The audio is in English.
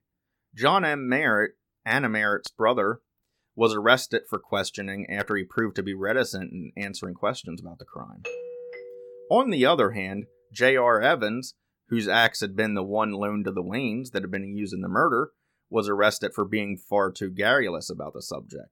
John M. Merritt, Anna Merritt's brother, was arrested for questioning after he proved to be reticent in answering questions about the crime. On the other hand, J. R. Evans, whose axe had been the one loaned to the Waynes that had been used in the murder, was arrested for being far too garrulous about the